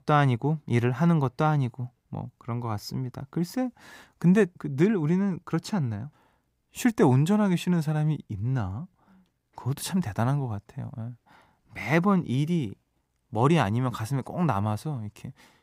아니고, 일을 하는 것도 아니고, 뭐 그런 것 같습니다. 글쎄, 근데 그늘 우리는 그렇지 않나요? 쉴때 온전하게 쉬는 사람이 있나? 그것도 참 대단한 것 같아요. 매번 일이 머리 아니면 가슴에 꼭 남아서 이렇게